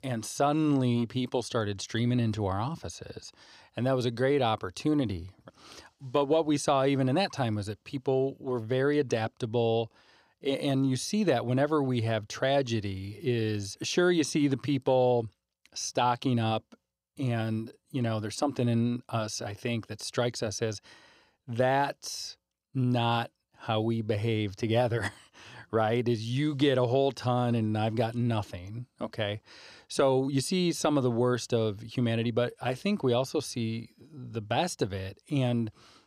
And suddenly people started streaming into our offices, and that was a great opportunity. But what we saw even in that time was that people were very adaptable and you see that whenever we have tragedy is sure you see the people stocking up and you know there's something in us i think that strikes us as that's not how we behave together right is you get a whole ton and i've got nothing okay so you see some of the worst of humanity but i think we also see the best of it and